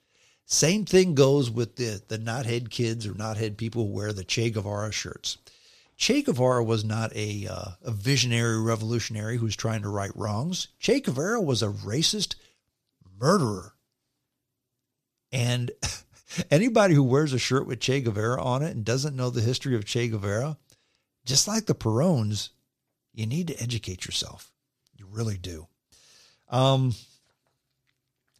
Same thing goes with the, the not head kids or not head people who wear the Che Guevara shirts. Che Guevara was not a, uh, a visionary revolutionary who's trying to right wrongs. Che Guevara was a racist murderer. And. Anybody who wears a shirt with Che Guevara on it and doesn't know the history of Che Guevara, just like the Perones, you need to educate yourself. You really do. Um,